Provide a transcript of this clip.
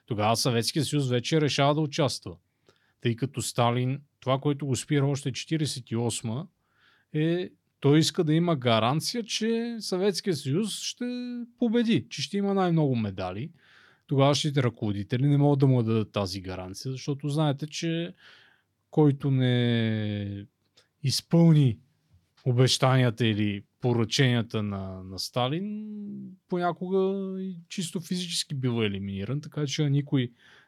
Тогава Съветския съюз вече решава да участва. Тъй като Сталин, това, което го спира още 48-а, е, той иска да има гаранция, че съюз ще победи, че ще има най-много медали. Тогава е ръководители не могат да му дадат тази гаранция, защото знаете, че който не изпълни обещанията или поръченията на, на Сталин, понякога и чисто физически бива елиминиран, така че никой